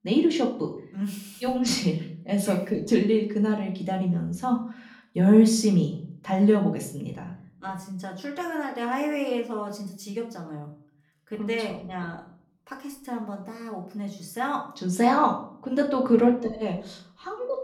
네일숍, 음. 용실에서 그 들릴 그날을 기다리면서 열심히 달려보겠습니다. 아 진짜 출퇴근할 때 하이웨이에서 진짜 지겹잖아요. 근데 그렇죠. 그냥 팟캐스트 한번 딱 오픈해 주세요. 주세요. 근데 또 그럴 때 한국